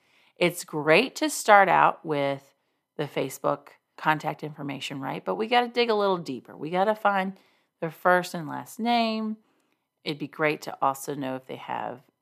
It's great to start out with the facebook contact information right but we got to dig a little deeper we got to find their first and last name it'd be great to also know if they have